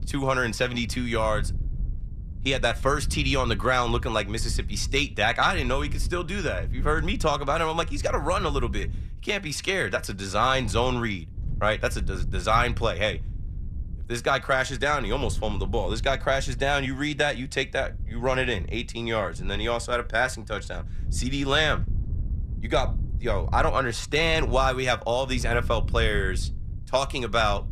272 yards. He had that first TD on the ground looking like Mississippi State Dak. I didn't know he could still do that. If you've heard me talk about him, I'm like, he's got to run a little bit. He can't be scared. That's a design zone read, right? That's a design play. Hey, if this guy crashes down, he almost fumbled the ball. This guy crashes down, you read that, you take that, you run it in, 18 yards. And then he also had a passing touchdown. CD Lamb, you got, yo, I don't understand why we have all these NFL players talking about.